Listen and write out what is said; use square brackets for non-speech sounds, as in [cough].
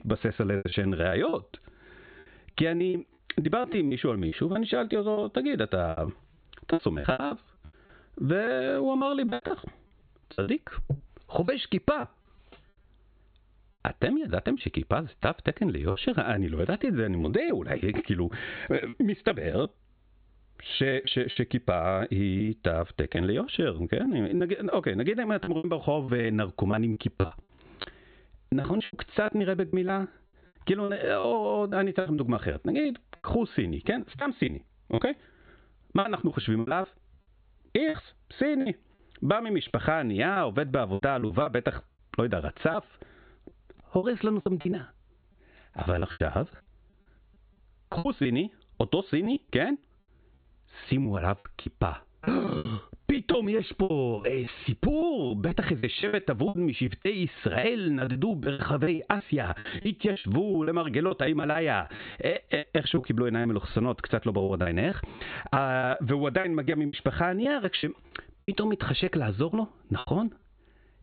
על איזה איזשהן ראיות. כי אני דיברתי עם מישהו על מישהו, ואני שאלתי אותו, תגיד, אתה... אתה סומך עליו? והוא אמר לי, בטח, צדיק, חובש כיפה. אתם ידעתם שכיפה זה תו תקן ליושר? אני לא ידעתי את זה, אני מודה, אולי, [coughs] כאילו, מסתבר ש- ש- ש- שכיפה היא תו תקן ליושר, כן? נגיד, אוקיי, נגיד אם אתם רואים ברחוב נרקומן עם כיפה, נכון שהוא קצת נראה בגמילה? כאילו, או, או, או, אני אתן לכם דוגמה אחרת. נגיד, קחו סיני, כן? סתם סיני, אוקיי? מה אנחנו חושבים עליו? איכס, סיני. בא ממשפחה ענייה, עובד בעבודה עלובה, בטח, לא יודע, רצף. הורס לנו את המדינה. אבל עכשיו... קחו סיני, אותו סיני, כן? שימו עליו כיפה. פתאום יש פה סיפור, בטח איזה שבט אבוד משבטי ישראל נדדו ברחבי אסיה, התיישבו למרגלות האימליה. איכשהו קיבלו עיניים מלוכסנות, קצת לא ברור עדיין איך. Uh, והוא עדיין מגיע ממשפחה ענייה, אה, רק שפתאום מתחשק לעזור לו, נכון?